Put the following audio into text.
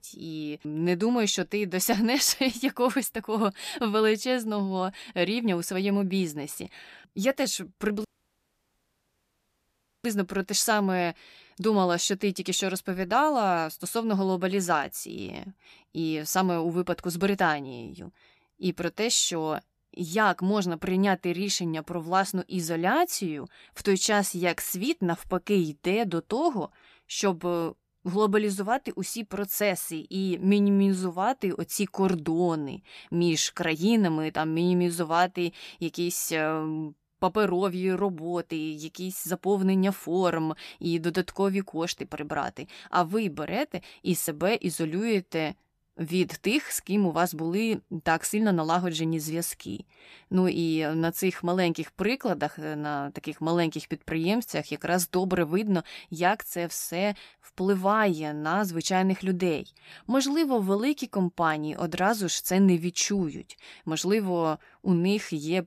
і не думаю, що ти досягнеш якогось такого величезного рівня у своєму бізнесі. Я теж приблизно про те ж саме думала, що ти тільки що розповідала стосовно глобалізації, і саме у випадку з Британією, і про те, що. Як можна прийняти рішення про власну ізоляцію в той час, як світ навпаки йде до того, щоб глобалізувати усі процеси і мінімізувати оці кордони між країнами, там мінімізувати якісь паперові роботи, якісь заповнення форм і додаткові кошти прибрати? А ви берете і себе ізолюєте? Від тих, з ким у вас були так сильно налагоджені зв'язки. Ну і на цих маленьких прикладах, на таких маленьких підприємцях, якраз добре видно, як це все впливає на звичайних людей. Можливо, великі компанії одразу ж це не відчують, можливо, у них є